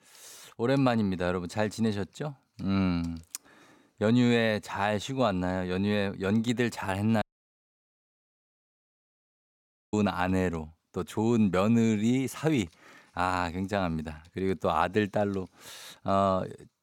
오랜만입니다. 여러분, 잘 지내셨죠? 음, 연휴에 잘 쉬고 왔나요? 연휴에 연기들 잘 했나요? 좋은 아내로, 또 좋은 며느리 사위. 아, 굉장합니다. 그리고 또 아들, 딸로, 어,